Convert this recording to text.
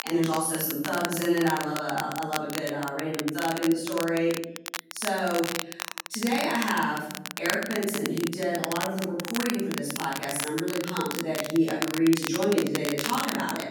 And there's also some thugs in it. I love a I love a good uh, random thug in the story. So, today I have Eric Benson who did a lot of the reporting for this podcast and I'm really pumped that he agreed to join me today to talk about it.